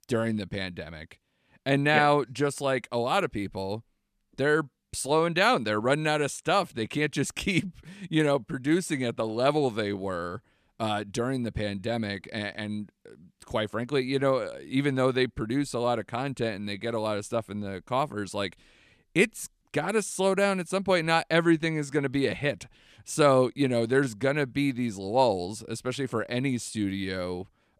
during the pandemic. And now, yeah. just like a lot of people, they're slowing down. They're running out of stuff. They can't just keep, you know, producing at the level they were uh, during the pandemic. And, and quite frankly, you know, even though they produce a lot of content and they get a lot of stuff in the coffers, like it's got to slow down at some point. Not everything is going to be a hit. So, you know, there's going to be these lulls, especially for any studio